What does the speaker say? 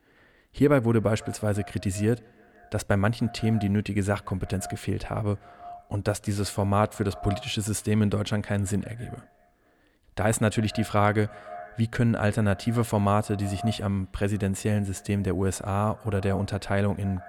Hierbei wurde beispielsweise kritisiert, dass bei manchen Themen die nötige Sachkompetenz gefehlt habe und dass dieses Format für das politische System in Deutschland keinen Sinn ergebe. Da ist natürlich die Frage, wie können alternative Formate, die sich nicht am präsidentiellen System der USA oder der Unterteilung in